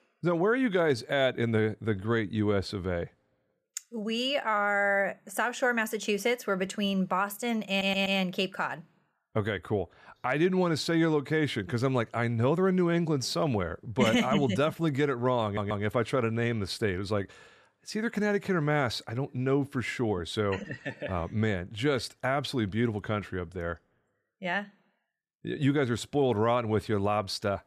Now, where are you guys at in the the great US of A? We are South Shore Massachusetts. We're between Boston and Cape Cod. Okay, cool. I didn't want to say your location because I'm like, I know they're in New England somewhere, but I will definitely get it wrong if I try to name the state. It was like, it's either Connecticut or Mass. I don't know for sure. So uh, man, just absolutely beautiful country up there. Yeah. You guys are spoiled rotten with your lobster.